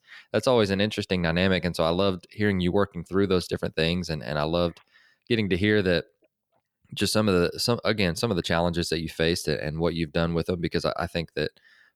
that's always an interesting dynamic and so i loved hearing you working through those different things and and i loved getting to hear that just some of the some again some of the challenges that you faced it and what you've done with them because i, I think that